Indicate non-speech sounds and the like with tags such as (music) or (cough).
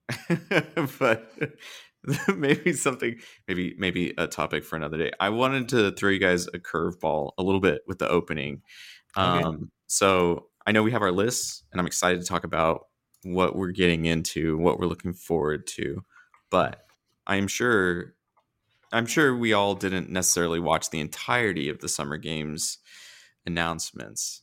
(laughs) but (laughs) maybe something, maybe maybe a topic for another day. I wanted to throw you guys a curveball a little bit with the opening. Okay. Um, so I know we have our lists, and I'm excited to talk about what we're getting into, what we're looking forward to. But I'm sure I'm sure we all didn't necessarily watch the entirety of the Summer Games announcements.